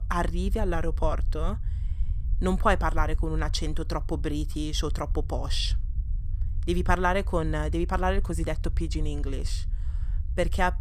arrivi all'aeroporto non puoi parlare con un accento troppo british o troppo posh. Devi parlare con devi parlare il cosiddetto pidgin English. Perché